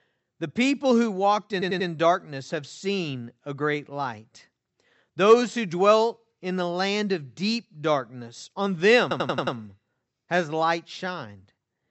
The people who walked in darkness have seen a great light. Those who dwelt in the land of deep darkness, on them has light shined.